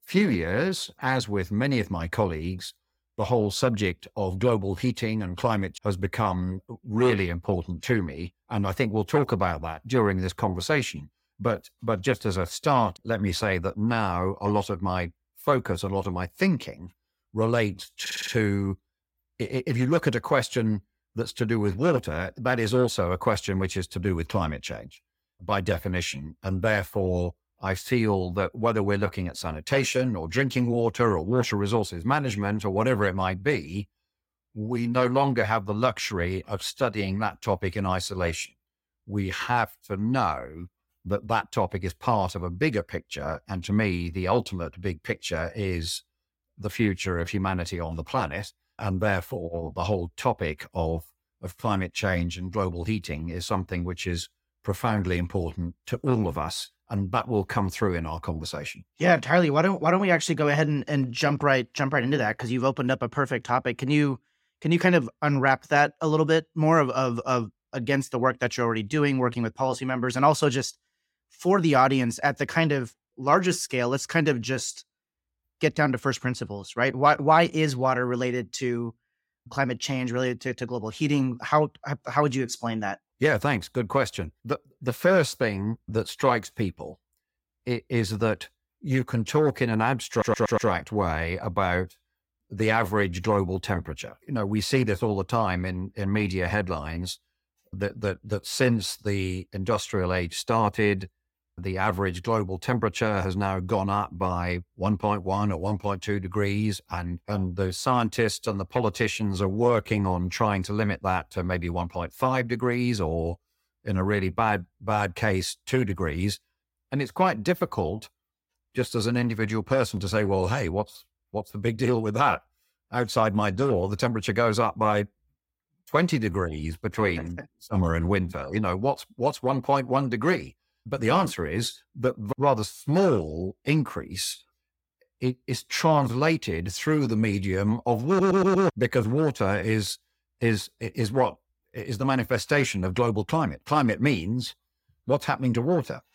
few years, as with many of my colleagues, the whole subject of global heating and climate has become really important to me and i think we'll talk about that during this conversation but but just as a start let me say that now a lot of my focus a lot of my thinking relates to if you look at a question that's to do with water that is also a question which is to do with climate change by definition and therefore I feel that whether we're looking at sanitation or drinking water or water resources management or whatever it might be, we no longer have the luxury of studying that topic in isolation. We have to know that that topic is part of a bigger picture. And to me, the ultimate big picture is the future of humanity on the planet. And therefore, the whole topic of, of climate change and global heating is something which is profoundly important to all of us. And that will come through in our conversation. Yeah, entirely. Why don't why don't we actually go ahead and, and jump right jump right into that? Cause you've opened up a perfect topic. Can you can you kind of unwrap that a little bit more of, of, of against the work that you're already doing, working with policy members and also just for the audience at the kind of largest scale, let's kind of just get down to first principles, right? Why, why is water related to climate change, related to, to global heating? How, how would you explain that? Yeah, thanks. Good question. The the first thing that strikes people is that you can talk in an abstract way about the average global temperature. You know, we see this all the time in, in media headlines that, that that since the industrial age started, the average global temperature has now gone up by one point one or one point two degrees, and and the scientists and the politicians are working on trying to limit that to maybe one point five degrees or in a really bad bad case, two degrees. And it's quite difficult just as an individual person to say, well, hey, what's what's the big deal with that? Outside my door, the temperature goes up by twenty degrees between summer and winter. You know, what's what's one point one degree? But the answer is that the rather small increase it is translated through the medium of water. Because water is is is what is the manifestation of global climate. Climate means what's happening to water?